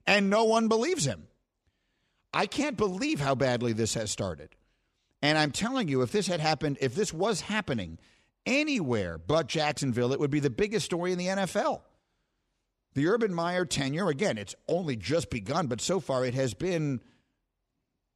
and no one believes him. I can't believe how badly this has started. And I'm telling you, if this had happened, if this was happening anywhere but Jacksonville, it would be the biggest story in the NFL. The Urban Meyer tenure, again, it's only just begun, but so far it has been